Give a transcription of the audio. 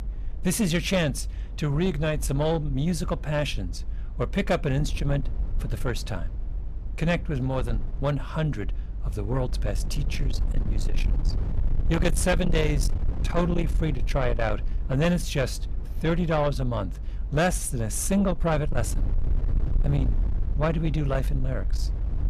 This is your chance to reignite some old musical passions or pick up an instrument for the first time. Connect with more than 100 of the world's best teachers and musicians. You'll get seven days totally free to try it out, and then it's just $30 a month, less than a single private lesson. I mean, why do we do life in lyrics?